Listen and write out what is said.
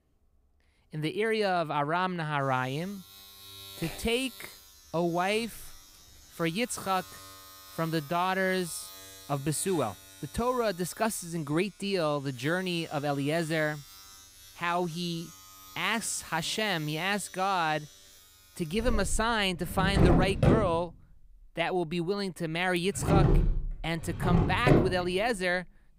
in the area of Aram Naharayim, to take a wife for Yitzchak from the daughters of Besuel. The Torah discusses in great deal the journey of Eliezer, how he asks Hashem, he asks God, to give him a sign to find the right girl that will be willing to marry Yitzchak and to come back with Eliezer